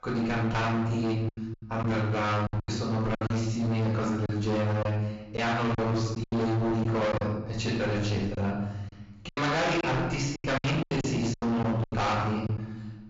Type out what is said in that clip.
di cantanti underground che sono bravissimi e cose del genere e hanno il loro stile unico, eccetera, eccetera. Che magari artisticamente si sono dotati.